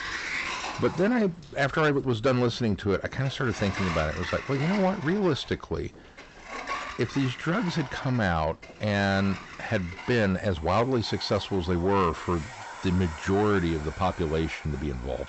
But then I, after I w- was done listening to it, I kind of started thinking about it. It was like, well, you know what? Realistically, if these drugs had come out and had been as wildly successful as they were for the majority of the population to be